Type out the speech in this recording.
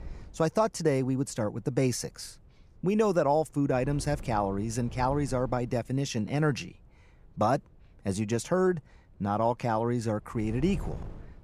So I thought today we would start with the basics. We know that all food items have calories, and calories are by definition energy. But, as you just heard, not all calories are created equal.